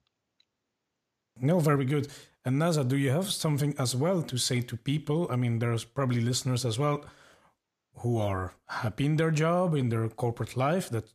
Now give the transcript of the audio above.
No, very good. And Naza, do you have something as well to say to people? I mean, there's probably listeners as well who are happy in their job in their corporate life that